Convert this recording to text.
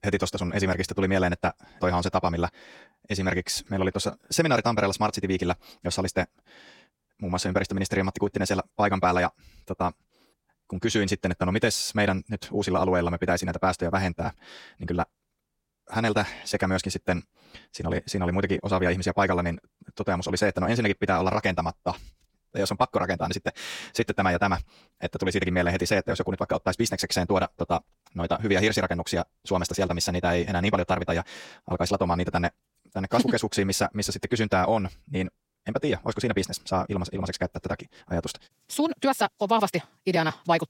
heti, tuosta sun esimerkistä tuli mieleen, että toihan on se tapa, millä esimerkiksi meillä oli tuossa seminaari Tampereella Smart City Weekillä, jossa oli sitten muun muassa ympäristöministeriön Matti Kuittinen siellä paikan päällä ja tota, kun kysyin sitten, että no mites meidän nyt uusilla alueilla me pitäisi näitä päästöjä vähentää, niin kyllä häneltä sekä myöskin sitten Siinä oli, siinä oli, muitakin osaavia ihmisiä paikalla, niin toteamus oli se, että no ensinnäkin pitää olla rakentamatta. Ja jos on pakko rakentaa, niin sitten, sitten, tämä ja tämä. Että tuli siitäkin mieleen heti se, että jos joku nyt vaikka ottaisi bisneksekseen tuoda tota, noita hyviä hirsirakennuksia Suomesta sieltä, missä niitä ei enää niin paljon tarvita ja alkaisi latomaan niitä tänne, tänne kasvukeskuksiin, missä, missä sitten kysyntää on, niin enpä tiedä, olisiko siinä business saa ilmaiseksi käyttää tätäkin ajatusta. Sun työssä on vahvasti ideana